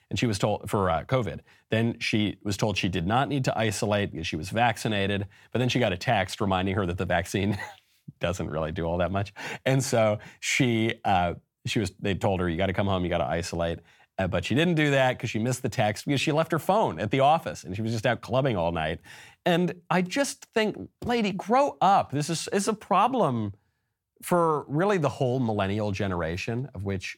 and she was told for uh, COVID. Then she was told she did not need to isolate because she was vaccinated. But then she got a text reminding her that the vaccine doesn't really do all that much. And so she uh, she was they told her you got to come home, you got to isolate. Uh, but she didn't do that because she missed the text because she left her phone at the office and she was just out clubbing all night. And I just think, lady, grow up. This is is a problem for really the whole millennial generation of which